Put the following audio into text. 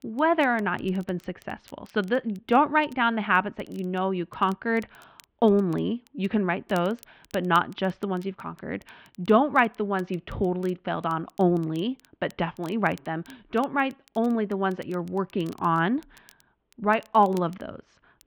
whether or not you have been successful. So, the, don't write down the habits that you know you conquered only. You can write those, but not just the ones you've conquered. Don't write the ones you've totally failed on only. But definitely write them. Don't write only the ones that you're working on. Write all of those.